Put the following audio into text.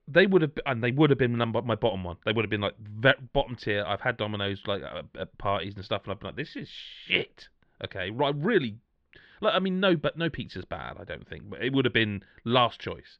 they would have been, and they would have been number my bottom one they would have been like bottom tier I've had Domino's like at parties and stuff and I've been like this is shit okay right really like I mean no but no pizza's bad I don't think but it would have been last choice